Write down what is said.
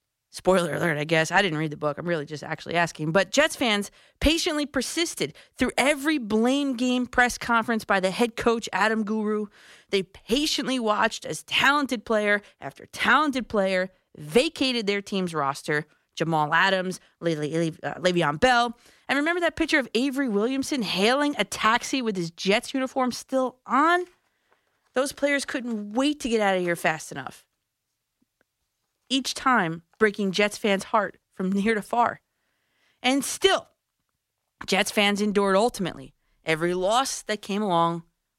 Spoiler alert, I guess. I didn't read the book. I'm really just actually asking. But Jets fans patiently persisted through every blame game press conference by the head coach, Adam Guru. They patiently watched as talented player after talented player vacated their team's roster. Jamal Adams, Le- Le- uh, Le'Veon Bell. And remember that picture of Avery Williamson hailing a taxi with his Jets uniform still on? Those players couldn't wait to get out of here fast enough. Each time breaking Jets fans' heart from near to far. And still, Jets fans endured ultimately every loss that came along